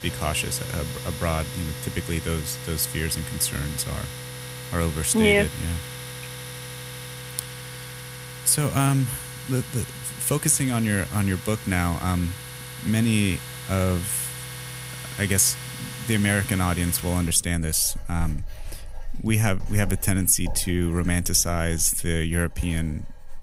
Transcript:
be cautious abroad, you know typically those those fears and concerns are are overstated yeah. yeah so um the the f- focusing on your on your book now um many of i guess the american audience will understand this um we have we have a tendency to romanticize the european